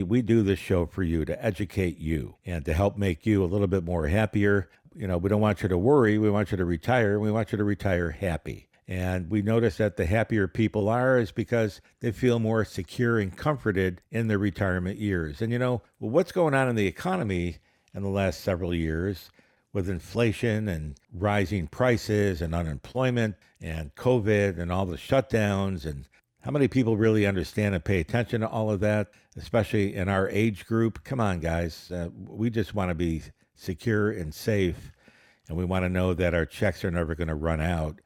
we do this show for you to educate you and to help make you a little bit more happier. You know, we don't want you to worry. We want you to retire. and We want you to retire happy. And we notice that the happier people are is because they feel more secure and comforted in their retirement years. And, you know, well, what's going on in the economy in the last several years? With inflation and rising prices and unemployment and COVID and all the shutdowns. And how many people really understand and pay attention to all of that, especially in our age group? Come on, guys. Uh, we just want to be secure and safe. And we want to know that our checks are never going to run out.